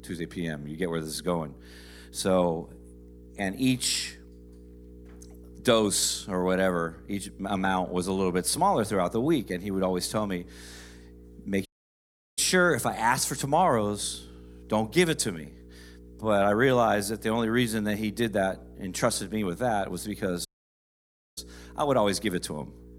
Tuesday PM. You get where this is going. So, and each. Dose or whatever, each amount was a little bit smaller throughout the week, and he would always tell me, "Make sure if I ask for tomorrow's, don't give it to me." But I realized that the only reason that he did that and trusted me with that was because I would always give it to him